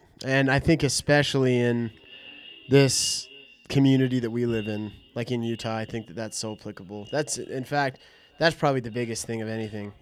point. and I think especially in this community that we live in, like in Utah, I think that that's so applicable. That's in fact, that's probably the biggest thing of anything